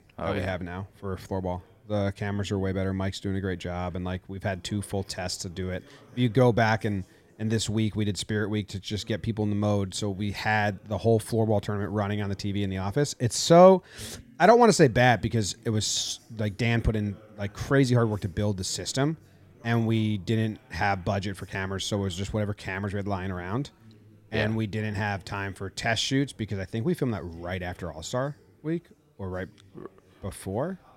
oh, yeah. we have now for floorball. The cameras are way better. Mike's doing a great job. And like, we've had two full tests to do it. If you go back and and this week, we did Spirit Week to just get people in the mode. So we had the whole floor wall tournament running on the TV in the office. It's so, I don't want to say bad because it was like Dan put in like crazy hard work to build the system. And we didn't have budget for cameras. So it was just whatever cameras we had lying around. Yeah. And we didn't have time for test shoots because I think we filmed that right after All Star Week or right before.